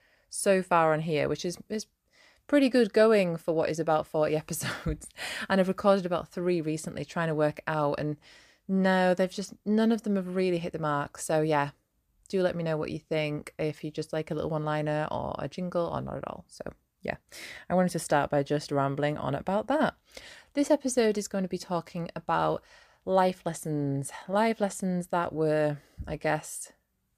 so far on here, which is, is pretty good going for what is about 40 episodes. and I've recorded about three recently trying to work out, and no, they've just none of them have really hit the mark. So, yeah, do let me know what you think if you just like a little one liner or a jingle or not at all. So, yeah, I wanted to start by just rambling on about that. This episode is going to be talking about life lessons, life lessons that were, I guess,